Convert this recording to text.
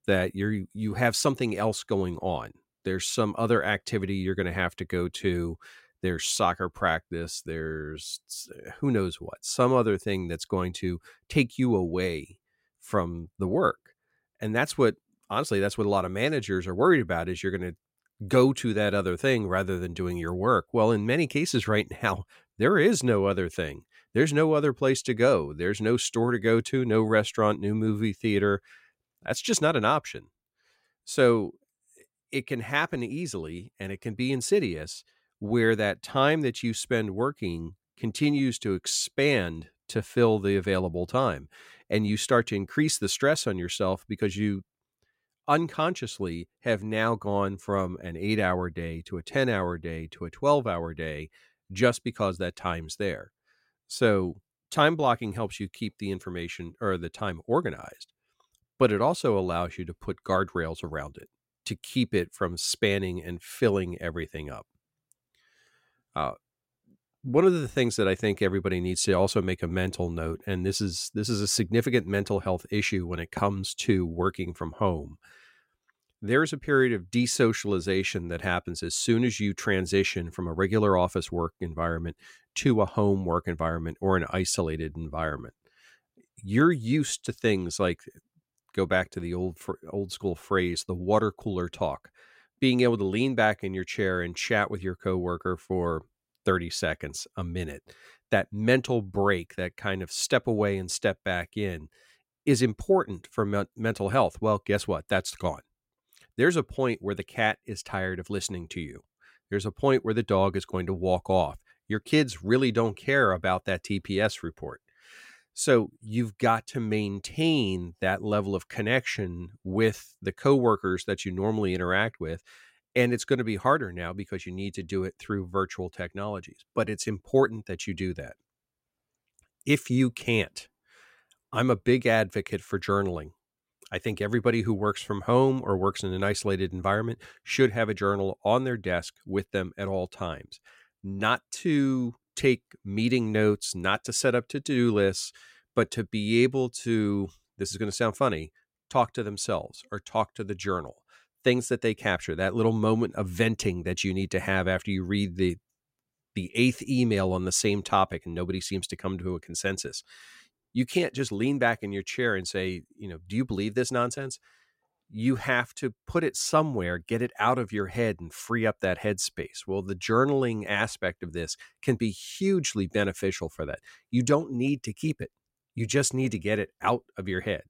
that you you have something else going on. There's some other activity you're going to have to go to. There's soccer practice. There's who knows what. Some other thing that's going to take you away from the work. And that's what honestly that's what a lot of managers are worried about is you're going to go to that other thing rather than doing your work. Well, in many cases right now, there is no other thing. There's no other place to go, there's no store to go to, no restaurant, new movie theater. That's just not an option. So it can happen easily and it can be insidious where that time that you spend working continues to expand to fill the available time and you start to increase the stress on yourself because you unconsciously have now gone from an 8-hour day to a 10-hour day to a 12-hour day just because that time's there so time blocking helps you keep the information or the time organized but it also allows you to put guardrails around it to keep it from spanning and filling everything up uh one of the things that i think everybody needs to also make a mental note and this is this is a significant mental health issue when it comes to working from home there's a period of desocialization that happens as soon as you transition from a regular office work environment to a home work environment or an isolated environment you're used to things like go back to the old fr- old school phrase the water cooler talk being able to lean back in your chair and chat with your coworker for 30 seconds, a minute. That mental break, that kind of step away and step back in is important for me- mental health. Well, guess what? That's gone. There's a point where the cat is tired of listening to you, there's a point where the dog is going to walk off. Your kids really don't care about that TPS report. So you've got to maintain that level of connection with the coworkers that you normally interact with. And it's going to be harder now because you need to do it through virtual technologies, but it's important that you do that. If you can't, I'm a big advocate for journaling. I think everybody who works from home or works in an isolated environment should have a journal on their desk with them at all times. Not to take meeting notes, not to set up to do lists, but to be able to, this is going to sound funny, talk to themselves or talk to the journal things that they capture that little moment of venting that you need to have after you read the, the eighth email on the same topic and nobody seems to come to a consensus you can't just lean back in your chair and say you know do you believe this nonsense you have to put it somewhere get it out of your head and free up that headspace well the journaling aspect of this can be hugely beneficial for that you don't need to keep it you just need to get it out of your head